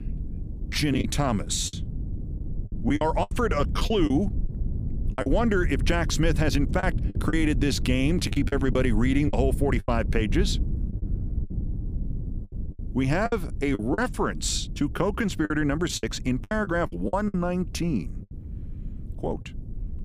Ginny Thomas. We are offered a clue. I wonder if Jack Smith has in fact created this game to keep everybody reading the whole 45 pages. We have a reference to co conspirator number six in paragraph 119. Quote